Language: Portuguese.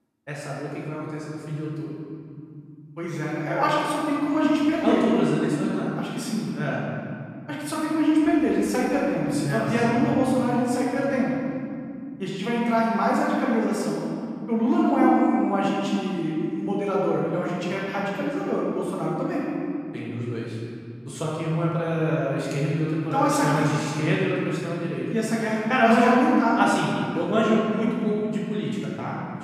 é saber o que vai acontecer no fim de outubro. Pois é, né? Eu acho que só tem como a gente perder. É outubro, as eleições, não é? Acho que sim. É. Acho que só tem como a gente perder, a gente sai perdendo. Se Essa... vier Lula ou Bolsonaro, a gente sai perdendo. E a gente vai entrar em mais radicalização. O Lula não é um, um agente moderador, ele é um agente radicalizador, o Bolsonaro também. Sim, os dois. Só que um é pra esquerda e outro é pra então extrema de que... esquerda e outro para extrema direita. E essa guerra cultural Era, manjo... vai aumentar. Assim, eu manjo muito pouco de política, tá?